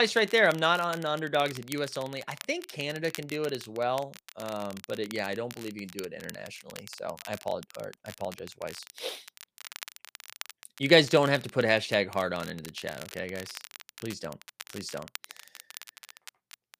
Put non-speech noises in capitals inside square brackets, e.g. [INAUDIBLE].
right there. I'm not on the underdogs at US only. I think Canada can do it as well. Um, but it, yeah, I don't believe you can do it internationally. So I apologize, or I apologize Weiss. [LAUGHS] You guys don't have to put hashtag hard on into the chat, okay, guys? Please don't, please don't.